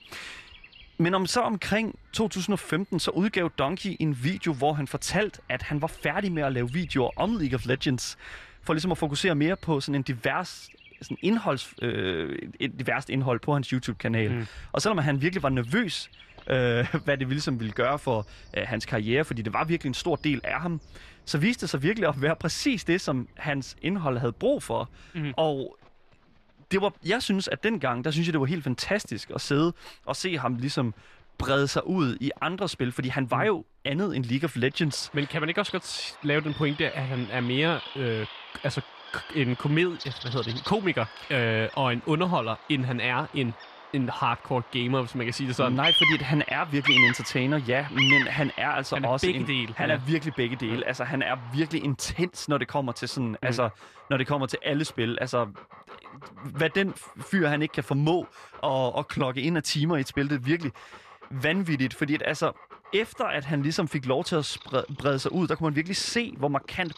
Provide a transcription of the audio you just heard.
Men om, så omkring 2015, så udgav Donkey en video, hvor han fortalte, at han var færdig med at lave videoer om League of Legends, for ligesom at fokusere mere på sådan en divers, sådan indholds, øh, et divers indhold på hans YouTube-kanal. Mm. Og selvom han virkelig var nervøs, øh, hvad det ville gøre for øh, hans karriere, fordi det var virkelig en stor del af ham, så viste det sig virkelig at være præcis det, som hans indhold havde brug for. Mm. Og... Det var jeg synes at dengang, der synes jeg det var helt fantastisk at sidde og se ham ligesom brede sig ud i andre spil fordi han var mm. jo andet end League of Legends. Men kan man ikke også godt lave den pointe at han er mere øh, altså, en komed, hvad hedder det, en komiker øh, og en underholder end han er en en hardcore gamer hvis man kan sige det sådan. Mm. Nej, fordi at han er virkelig en entertainer. Ja, men han er altså også en han er, begge en, dele, han er ja. virkelig begge deal. Ja. Altså, han er virkelig intens når det kommer til sådan mm. altså, når det kommer til alle spil. Altså, hvad den fyr, han ikke kan formå at, at klokke ind af timer i et spil, det er virkelig vanvittigt, fordi at, altså, efter at han ligesom fik lov til at sprede sig ud, der kunne man virkelig se, hvor markant